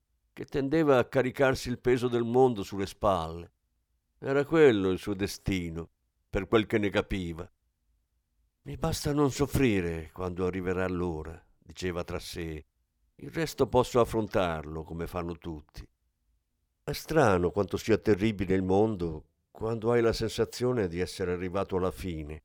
che tendeva a caricarsi il peso del mondo sulle spalle. Era quello il suo destino, per quel che ne capiva. Mi basta non soffrire quando arriverà l'ora, diceva tra sé, il resto posso affrontarlo come fanno tutti. È strano quanto sia terribile il mondo quando hai la sensazione di essere arrivato alla fine.